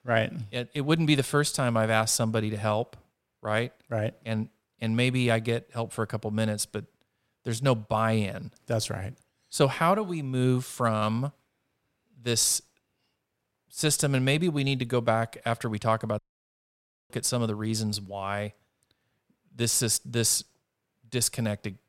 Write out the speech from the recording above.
Right. It, it wouldn't be the first time I've asked somebody to help. Right. Right. And. And maybe I get help for a couple minutes, but there's no buy in. That's right. So, how do we move from this system? And maybe we need to go back after we talk about look at some of the reasons why this, this, this disconnect